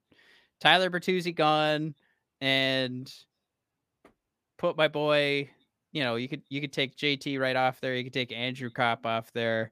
Tyler Bertuzzi gone and put my boy you know you could you could take jt right off there you could take andrew cop off there